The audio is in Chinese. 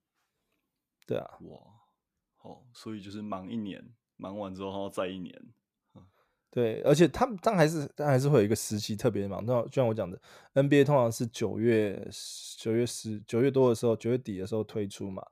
，对啊，哇，哦，所以就是忙一年，忙完之后再一年。对，而且他们但还是但还是会有一个时期特别忙。那就像我讲的，NBA 通常是九月九月十九月多的时候，九月底的时候推出嘛